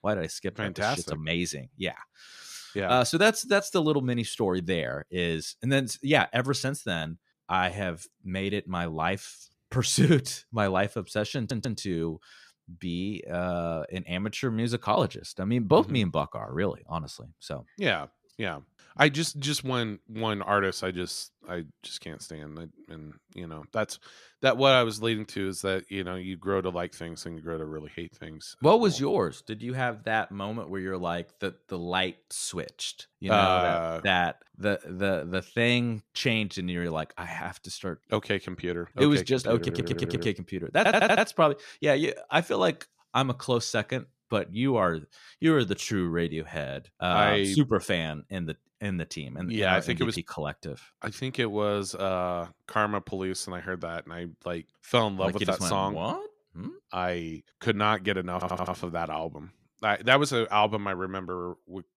why did I skip? Fantastic, it? it's amazing. Yeah, yeah. Uh, so that's that's the little mini story there is, and then yeah, ever since then I have made it my life. Pursuit my life obsession to be uh, an amateur musicologist. I mean, both mm-hmm. me and Buck are really, honestly. So, yeah, yeah. I just just one one artist I just I just can't stand it. and you know that's that what I was leading to is that you know you grow to like things and you grow to really hate things. What that's was cool. yours? Did you have that moment where you're like the the light switched, you know uh, that, that the the the thing changed and you're like I have to start. Okay, computer. It okay, was computer. just okay, computer. That's probably yeah. You, I feel like I'm a close second, but you are you are the true Radiohead uh, super fan and the. In the team, and yeah, in I think MVP it was collective. I think it was uh, Karma Police, and I heard that, and I like fell in love like with you that just went, song. What? Hmm? I could not get enough of that album. I, that was an album I remember w-